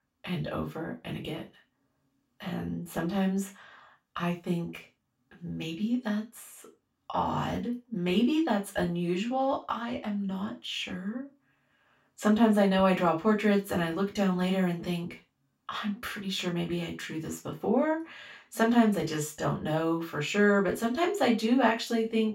and over and again. And sometimes I think maybe that's. Odd. Maybe that's unusual. I am not sure. Sometimes I know I draw portraits and I look down later and think, I'm pretty sure maybe I drew this before. Sometimes I just don't know for sure, but sometimes I do actually